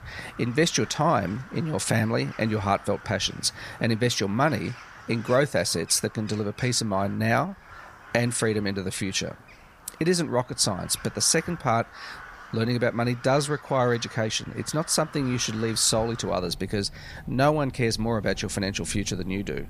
Invest your time in your family and your heartfelt passions and invest your money in growth assets that can deliver peace of mind now and freedom into the future. It isn't rocket science, but the second part, learning about money does require education. It's not something you should leave solely to others because no one cares more about your financial future than you do.